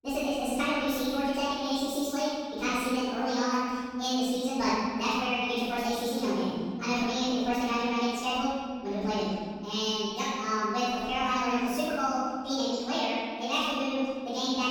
This is, is this is kind of where you see Georgia Tech in the ACC slate. You kind of see them early on in the season, but that's where you get your first ACC home game. I know for me, Anthony, the first thing I do when I get the schedule, when do we play Duke? And yep, um, with with Carolina or no, with the Super Bowl being a week later, they've actually moved the game back